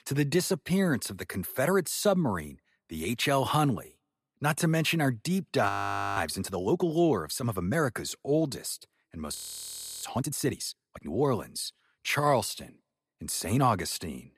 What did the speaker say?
to the disappearance of the Confederate submarine, the H.L. Hunley. Not to mention our deep dives into the local lore of some of America's oldest and most haunted cities, like New Orleans, Charleston, and St. Augustine.